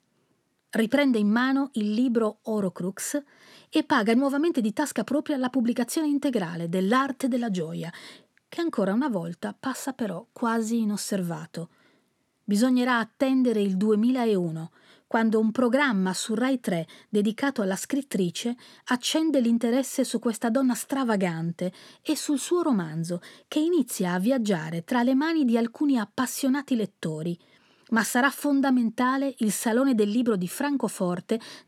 Riprende in mano il libro Orocrux e paga nuovamente di tasca propria la pubblicazione integrale dell'arte della gioia, che ancora una volta passa però quasi inosservato. Bisognerà attendere il 2001 quando un programma su Rai 3 dedicato alla scrittrice accende l'interesse su questa donna stravagante e sul suo romanzo che inizia a viaggiare tra le mani di alcuni appassionati lettori ma sarà fondamentale il Salone del Libro di Francoforte